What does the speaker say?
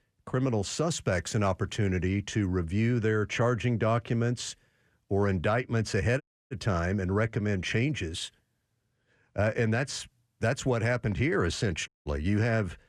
criminal suspects an opportunity to review their charging documents or indictments ahead of time and recommend changes. Uh, and that's that's what happened here, essentially. You have.